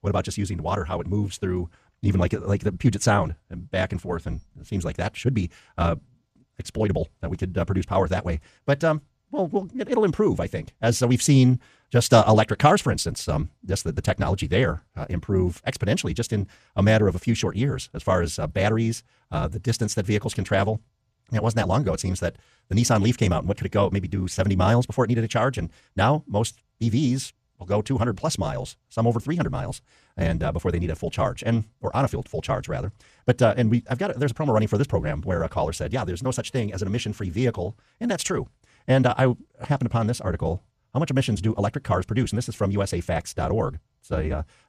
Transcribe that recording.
what about just using the water, how it moves through, even like like the Puget Sound and back and forth? And it seems like that should be uh, exploitable. That we could uh, produce power that way. But um, well, we'll it, it'll improve, I think, as uh, we've seen just uh, electric cars, for instance, um, just the, the technology there uh, improve exponentially just in a matter of a few short years as far as uh, batteries, uh, the distance that vehicles can travel. I mean, it wasn't that long ago, it seems, that the Nissan Leaf came out, and what could it go, maybe do 70 miles before it needed a charge, and now most EVs... Will go 200 plus miles, some over 300 miles, and uh, before they need a full charge and or on a full full charge rather, but uh, and we I've got a, there's a promo running for this program where a caller said yeah there's no such thing as an emission free vehicle, and that's true, and uh, I happened upon this article, how much emissions do electric cars produce, and this is from usafacts.org, it's a uh,